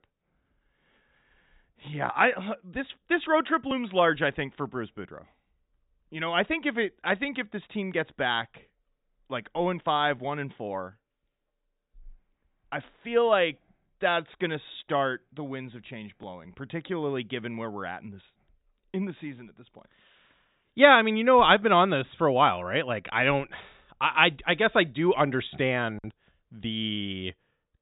yeah I uh, this, this road trip looms large i think for bruce Boudreaux. you know i think if it i think if this team gets back like 0 and 5 1 and 4 i feel like that's gonna start the winds of change blowing particularly given where we're at in this in the season at this point yeah i mean you know i've been on this for a while right like i don't i I guess I do understand the